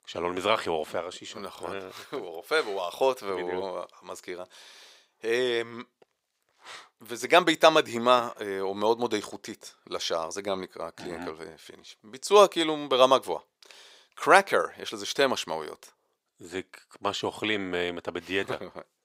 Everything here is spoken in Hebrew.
שלון מזרחי הוא הרופא הראשי שלנו. נכון. הוא הרופא והוא האחות והוא המזכירה. וזה גם בעיטה מדהימה, או מאוד מאוד איכותית לשער, זה גם נקרא קלינקל yeah. ופיניש. ביצוע כאילו ברמה גבוהה. קרקר, יש לזה שתי משמעויות. זה מה שאוכלים אם אתה בדיאטה,